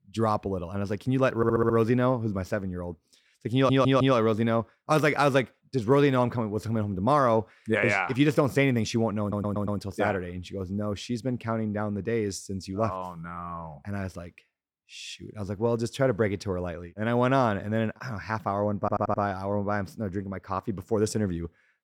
drop a little and I was like can you let Rosie know who's my seven-year- old like can you let Rosie know I was like I was like does Rosie know I'm coming what's coming home tomorrow yeah, yeah if you just don't say anything she won't know until Saturday yeah. and she goes no she's been counting down the days since you left oh us. no and I was like shoot i was like well I'll just try to break it to her lightly and i went on and then a half hour went by hour went by i'm sitting there drinking my coffee before this interview